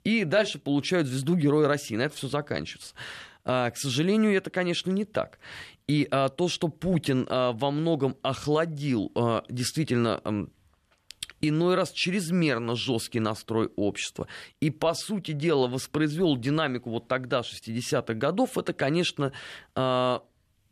и дальше получают звезду Героя России. На это все заканчивается. К сожалению, это, конечно, не так. И то, что Путин во многом охладил действительно иной раз чрезмерно жесткий настрой общества и, по сути дела, воспроизвел динамику вот тогда, 60-х годов, это, конечно,